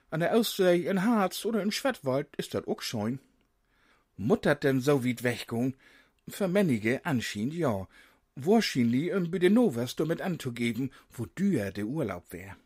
An der Ostsee, in Harz oder im Schwertwald ist das ook scheun? Muttert denn so wie d'wächgung? Für männige Wo jo. im bide Novas du mit anzugeben, wo düer der Urlaub wär.